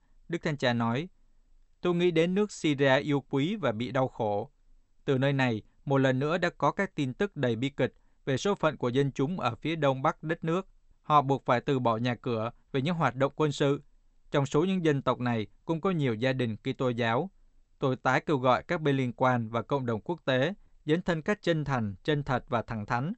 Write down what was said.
Đức Thanh Cha nói: "Tôi nghĩ đến nước Syria yêu quý và bị đau khổ. Từ nơi này, một lần nữa đã có các tin tức đầy bi kịch về số phận của dân chúng ở phía đông bắc đất nước. Họ buộc phải từ bỏ nhà cửa về những hoạt động quân sự. Trong số những dân tộc này cũng có nhiều gia đình Kitô giáo. Tôi tái kêu gọi các bên liên quan và cộng đồng quốc tế dẫn thân cách chân thành, chân thật và thẳng thắn